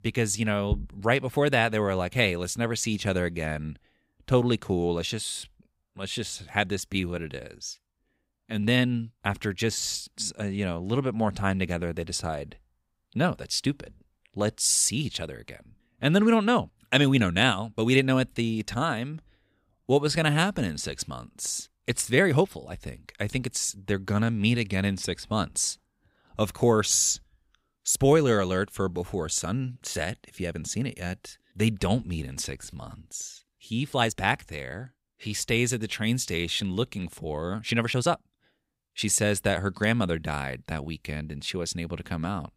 because, you know, right before that, they were like, hey, let's never see each other again. totally cool. let's just, let's just have this be what it is. and then, after just, a, you know, a little bit more time together, they decide, no that's stupid let's see each other again and then we don't know i mean we know now but we didn't know at the time what was going to happen in six months it's very hopeful i think i think it's they're going to meet again in six months of course spoiler alert for before sunset if you haven't seen it yet they don't meet in six months he flies back there he stays at the train station looking for her. she never shows up she says that her grandmother died that weekend and she wasn't able to come out